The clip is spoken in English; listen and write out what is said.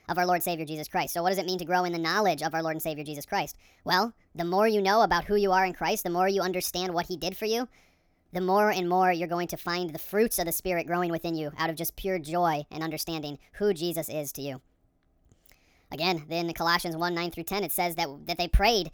of our Lord Savior Jesus Christ. So, what does it mean to grow in the knowledge of our Lord and Savior Jesus Christ? Well, the more you know about who you are in Christ, the more you understand what He did for you. The more and more you're going to find the fruits of the Spirit growing within you out of just pure joy and understanding who Jesus is to you. Again, then Colossians 1, 9 through 10, it says that that they prayed,